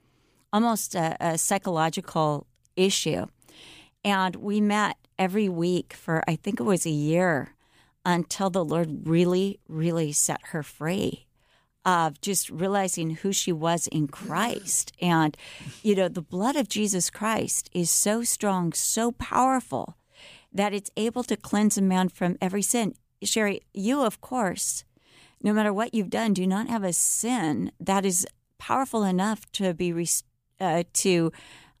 almost a, a psychological issue. And we met every week for I think it was a year until the Lord really, really set her free of just realizing who she was in christ and you know the blood of jesus christ is so strong so powerful that it's able to cleanse a man from every sin sherry you of course no matter what you've done do not have a sin that is powerful enough to be uh, to